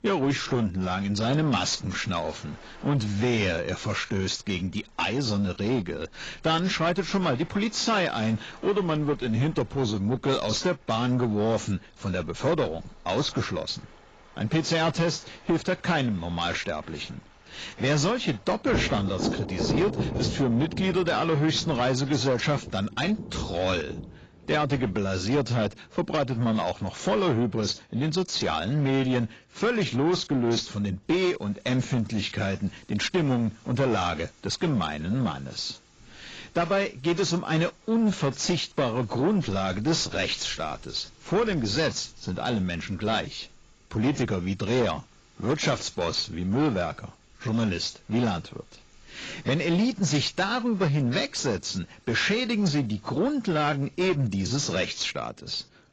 ja ruhig stundenlang in seine Masken schnaufen. Und wer er verstößt gegen die eiserne Regel. Dann schreitet schon mal die Polizei ein oder man wird in Hinterpose Muckel aus der Bahn geworfen, von der Beförderung ausgeschlossen. Ein PCR-Test hilft da keinem Normalsterblichen. Wer solche Doppelstandards kritisiert, ist für Mitglieder der allerhöchsten Reisegesellschaft dann ein Troll. Derartige Blasiertheit verbreitet man auch noch voller Hybris in den sozialen Medien, völlig losgelöst von den B Be- und Empfindlichkeiten, den Stimmungen und der Lage des gemeinen Mannes. Dabei geht es um eine unverzichtbare Grundlage des Rechtsstaates. Vor dem Gesetz sind alle Menschen gleich. Politiker wie Dreher, Wirtschaftsboss wie Müllwerker, Journalist wie Landwirt. Wenn Eliten sich darüber hinwegsetzen, beschädigen sie die Grundlagen eben dieses Rechtsstaates.